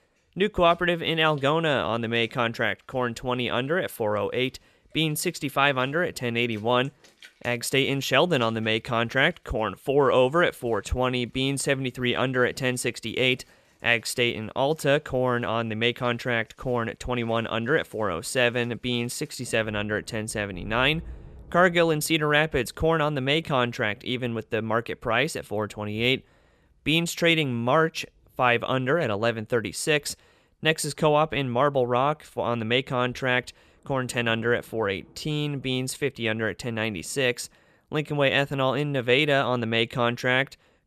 New Cooperative in Algona on the May contract, corn 20 under at 408, beans 65 under at 1081. Ag state in Sheldon on the May contract corn four over at 420, beans 73 under at 1068. Ag state in Alta corn on the May contract corn at 21 under at 407, beans 67 under at 1079. Cargill in Cedar Rapids corn on the May contract even with the market price at 428, beans trading March five under at 1136. Nexus Co-op in Marble Rock on the May contract. Corn ten under at 418. Beans 50 under at 1096. Lincolnway Ethanol in Nevada on the May contract.